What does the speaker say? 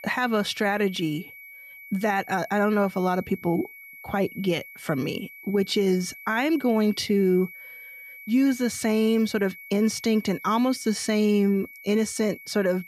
have a strategy. That uh, I don't know if a lot of people quite get from me, which is I'm going to use the same sort of instinct and almost the same innocent sort of